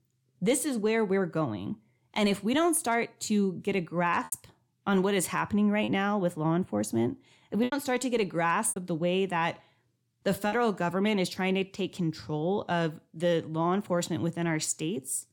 this is where we're going. And if we don't start to get a grasp on what is happening right now with law enforcement, if we don't start to get a grasp of the way that the federal government is trying to take control of the law enforcement within our states,